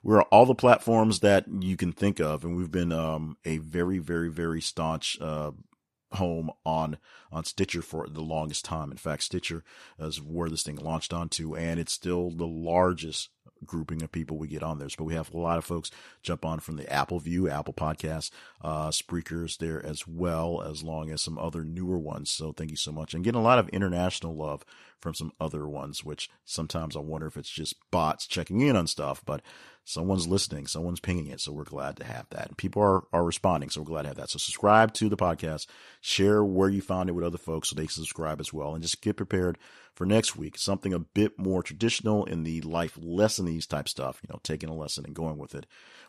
the we're on all the platforms that you can think of and we've been um, a very very very staunch uh, home on on stitcher for the longest time in fact stitcher is where this thing launched onto and it's still the largest grouping of people we get on there. but we have a lot of folks jump on from the Apple View, Apple Podcast uh speakers there as well, as long as some other newer ones. So thank you so much. And getting a lot of international love. From some other ones, which sometimes I wonder if it's just bots checking in on stuff, but someone's listening, someone's pinging it. So we're glad to have that. And people are, are responding. So we're glad to have that. So subscribe to the podcast, share where you found it with other folks so they can subscribe as well. And just get prepared for next week. Something a bit more traditional in the life lesson type stuff, you know, taking a lesson and going with it